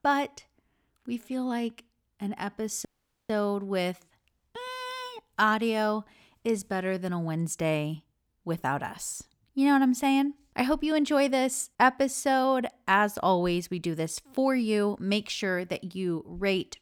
but we feel like an episode with eh, audio is better than a Wednesday without us. You know what I'm saying? I hope you enjoy this episode. As always, we do this for you. Make sure that you rate,